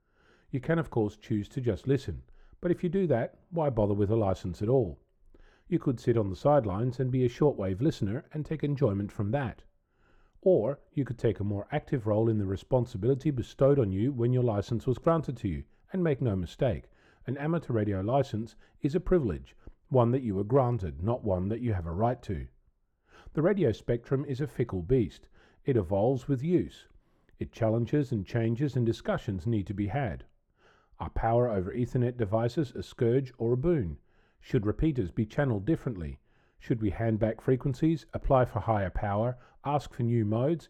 You can, of course, choose to just listen, but if you do that, why bother with a license at all? You could sit on the sidelines and be a shortwave listener and take enjoyment from that. Or you could take a more active role in the responsibility bestowed on you when your license was granted to you, and make no mistake, an amateur radio license is a privilege, one that you were granted, not one that you have a right to. The radio spectrum is a fickle beast. It evolves with use. It challenges and changes and discussions need to be had. Are power over Ethernet devices a scourge or a boon? Should repeaters be channeled differently? Should we hand back frequencies, apply for higher power, ask for new modes,